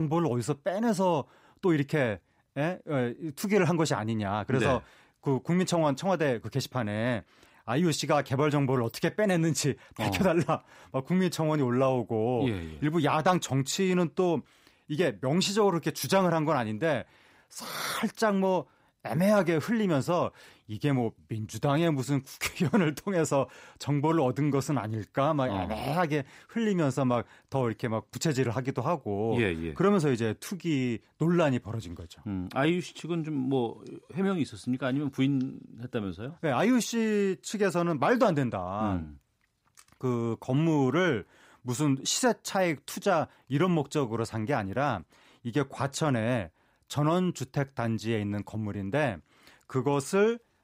어디서 빼내서 또 이렇게 에? 에, 투기를 한 것이 아니냐. 그래서 네. 그 국민청원 청와대 그 게시판에 IOC가 개발 정보를 어떻게 빼냈는지 어. 밝혀달라. 막 국민청원이 올라오고 예, 예. 일부 야당 정치인은 또 이게 명시적으로 이렇게 주장을 한건 아닌데 살짝 뭐 애매하게 흘리면서 이게 뭐 민주당의 무슨 국회의원을 통해서 정보를 얻은 것은 아닐까? 막 애매하게 흘리면서 막더 이렇게 막 부채질을 하기도 하고 그러면서 이제 투기 논란이 벌어진 거죠. 음, IUC 측은 좀뭐 해명이 있었습니까? 아니면 부인했다면서요? IUC 측에서는 말도 안 된다. 음. 그 건물을 무슨 시세 차익 투자 이런 목적으로 산게 아니라 이게 과천에 전원주택단지에 있는 건물인데 그것을